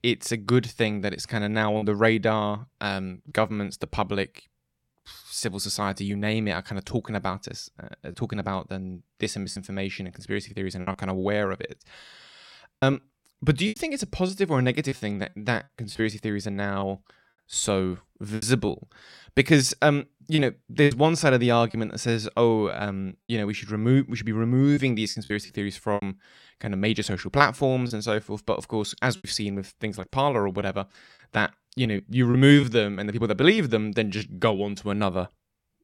it's a good thing that it's kind of now on the radar um, governments, the public, civil society you name it are kind of talking about us uh, talking about then this and misinformation and conspiracy theories and are kind of aware of it. Um, but do you think it's a positive or a negative thing that, that conspiracy theories are now? so visible. Because um, you know, there's one side of the argument that says, oh, um, you know, we should remove we should be removing these conspiracy theories from kind of major social platforms and so forth. But of course, as we've seen with things like Parlour or whatever, that, you know, you remove them and the people that believe them then just go on to another